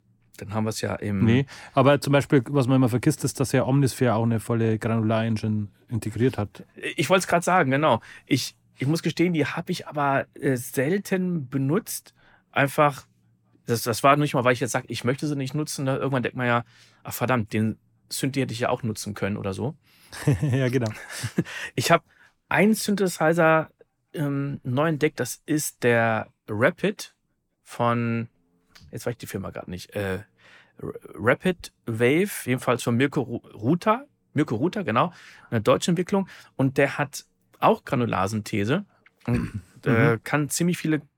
Dann haben wir es ja eben. Nee, aber zum Beispiel, was man immer vergisst, ist, dass ja Omnisphere auch eine volle Granular-Engine integriert hat. Ich wollte es gerade sagen, genau. Ich, ich muss gestehen, die habe ich aber äh, selten benutzt. Einfach. Das, das war nicht mal, weil ich jetzt sage, ich möchte sie nicht nutzen. Irgendwann denkt man ja, ach verdammt, den Synthi hätte ich ja auch nutzen können oder so. Ja, genau. Ich habe einen Synthesizer neu entdeckt, das ist der Rapid von. Jetzt weiß ich die Firma gerade nicht. Äh, Rapid Wave, jedenfalls von Mirko Ruta. Mirko Ruta, genau. Eine deutsche Entwicklung. Und der hat auch Granularsynthese. äh, mhm. Kann ziemlich viele